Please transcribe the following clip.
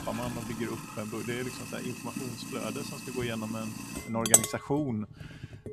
man och bygger upp en budget, det är liksom så här informationsflöde som ska gå igenom en, en organisation